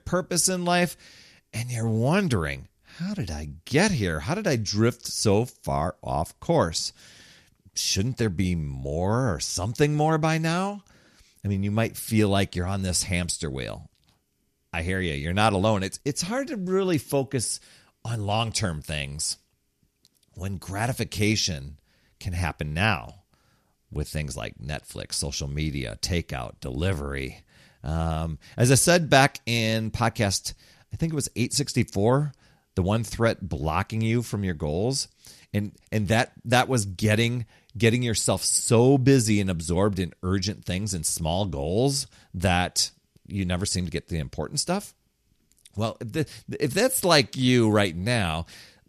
purpose in life. And you're wondering how did I get here? How did I drift so far off course? Shouldn't there be more or something more by now? I mean, you might feel like you're on this hamster wheel. I hear you. You're not alone. It's it's hard to really focus on long term things when gratification can happen now with things like Netflix, social media, takeout, delivery. Um, as I said back in podcast, I think it was eight sixty four. The one threat blocking you from your goals, and and that that was getting getting yourself so busy and absorbed in urgent things and small goals that you never seem to get the important stuff. Well, if that's like you right now,